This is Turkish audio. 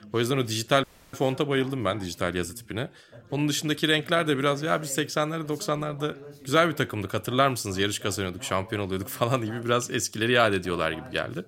O yüzden o dijital fonta bayıldım ben dijital yazı tipine. Onun dışındaki renkler de biraz ya biz 80'lerde 90'larda güzel bir takımdık hatırlar mısınız? Yarış kazanıyorduk şampiyon oluyorduk falan gibi biraz eskileri iade ediyorlar gibi geldi.